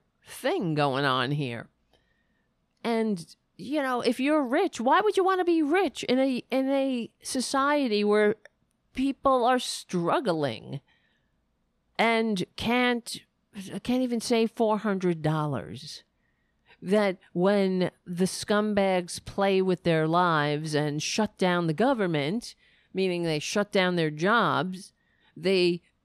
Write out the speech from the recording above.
thing going on here. And you know, if you're rich, why would you want to be rich in a in a society where people are struggling and can't can't even save four hundred dollars? that when the scumbags play with their lives and shut down the government meaning they shut down their jobs they